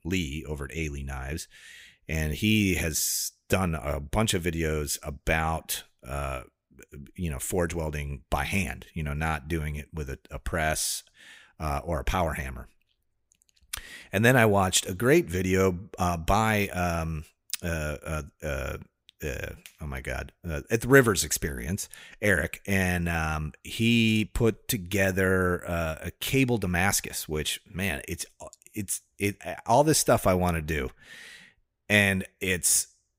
Lee over at Ailey Knives. And he has done a bunch of videos about, uh, you know, forge welding by hand, you know, not doing it with a, a press uh, or a power hammer. And then I watched a great video uh, by, um, uh, uh, uh the, oh my god uh, at the rivers experience eric and um, he put together uh, a cable damascus which man it's it's it all this stuff i want to do and it's